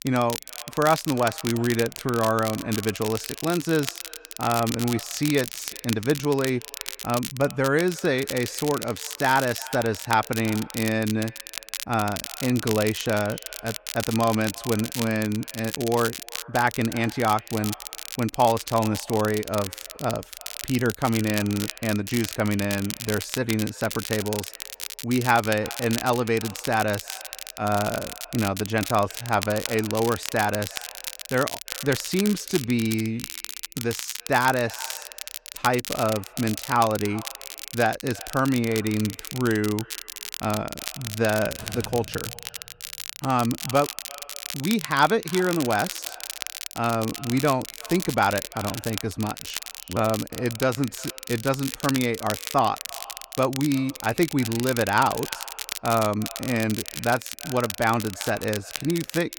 you know, for us in the West we read it through our own individualistic lenses um, and we see it individually. Um, but there is a, a sort of status that is happening in uh, in Galatia at, at the moment when when or back in Antioch when, when Paul is telling the story of of Peter coming in and the Jews coming in, they're sitting at separate tables we have a an elevated status. Uh, you know the Gentiles have a, a lower status there there seems to be the status, type of mentality that is permeating through uh the the culture um but we have it here in the west um, we don't think about it i don't think as much um, it doesn't it doesn't permeate our thoughts but we i think we live it out um and that's what a bounded set is can you think